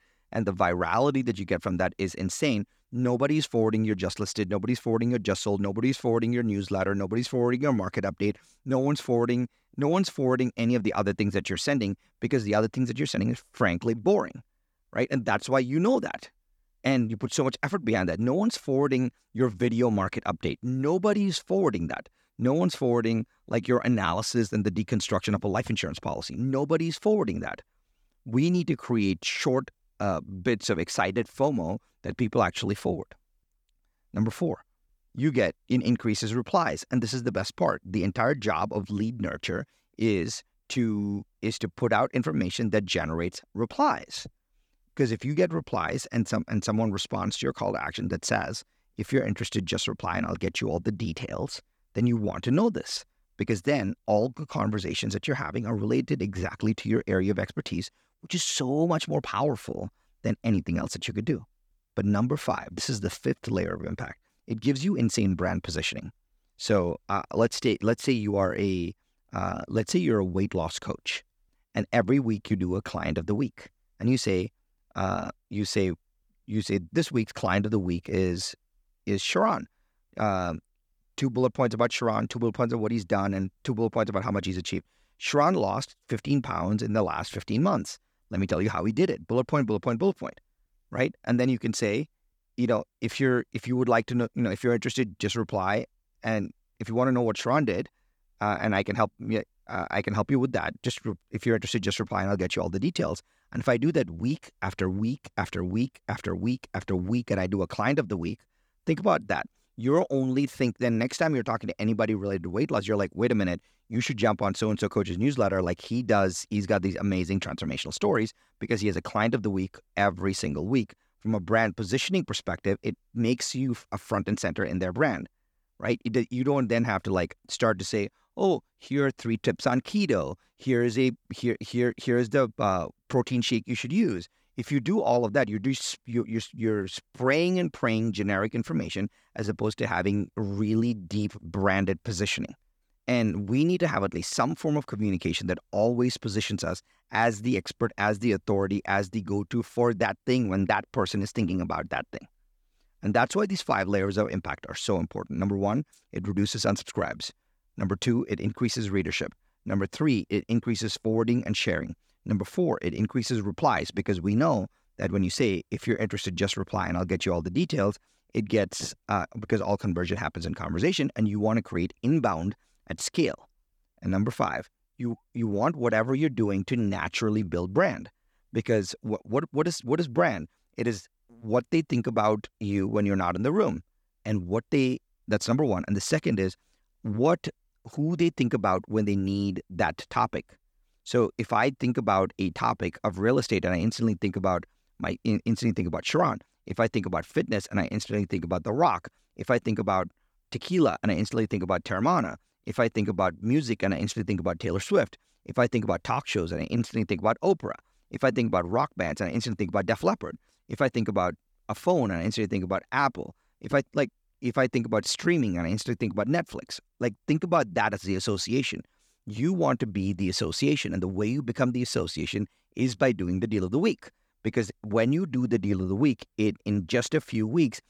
and the virality that you get from that is insane nobody's forwarding your just listed nobody's forwarding your just sold nobody's forwarding your newsletter nobody's forwarding your market update no one's forwarding no one's forwarding any of the other things that you're sending because the other things that you're sending is frankly boring right and that's why you know that and you put so much effort behind that no one's forwarding your video market update nobody's forwarding that no one's forwarding like your analysis and the deconstruction of a life insurance policy nobody's forwarding that we need to create short uh, bits of excited fomo that people actually forward number four you get in increases replies and this is the best part the entire job of lead nurture is to is to put out information that generates replies because if you get replies and, some, and someone responds to your call to action that says if you're interested just reply and i'll get you all the details then you want to know this because then all the conversations that you're having are related exactly to your area of expertise which is so much more powerful than anything else that you could do. But number five, this is the fifth layer of impact. It gives you insane brand positioning. So uh, let's say let's say you are a uh, let's say you're a weight loss coach, and every week you do a client of the week, and you say uh, you say you say this week's client of the week is is Sharon. Uh, two bullet points about Sharon. Two bullet points of what he's done, and two bullet points about how much he's achieved. Sharon lost fifteen pounds in the last fifteen months. Let me tell you how he did it. Bullet point, bullet point, bullet point, right? And then you can say, you know, if you're, if you would like to know, you know, if you're interested, just reply. And if you want to know what Sean did, uh, and I can help me, uh, I can help you with that. Just re- if you're interested, just reply and I'll get you all the details. And if I do that week after week, after week, after week, after week, and I do a client of the week, think about that. You're only think then next time you're talking to anybody related to weight loss, you're like, wait a minute, you should jump on so-and-so coach's newsletter. Like he does. He's got these amazing transformational stories because he has a client of the week every single week from a brand positioning perspective. It makes you a front and center in their brand. Right. You don't then have to, like, start to say, oh, here are three tips on keto. Here is a here. Here, here is the uh, protein shake you should use. If you do all of that, you do, you're, you're spraying and praying generic information as opposed to having really deep branded positioning. And we need to have at least some form of communication that always positions us as the expert, as the authority, as the go to for that thing when that person is thinking about that thing. And that's why these five layers of impact are so important. Number one, it reduces unsubscribes. Number two, it increases readership. Number three, it increases forwarding and sharing number four it increases replies because we know that when you say if you're interested just reply and i'll get you all the details it gets uh, because all conversion happens in conversation and you want to create inbound at scale and number five you you want whatever you're doing to naturally build brand because what, what, what, is, what is brand it is what they think about you when you're not in the room and what they that's number one and the second is what who they think about when they need that topic so if I think about a topic of real estate and I instantly think about my instantly think about Sharon if I think about fitness and I instantly think about The Rock if I think about tequila and I instantly think about termana, if I think about music and I instantly think about Taylor Swift if I think about talk shows and I instantly think about Oprah if I think about rock bands and I instantly think about Def Leppard if I think about a phone and I instantly think about Apple if I like if I think about streaming and I instantly think about Netflix like think about that as the association you want to be the association and the way you become the association is by doing the deal of the week because when you do the deal of the week it in just a few weeks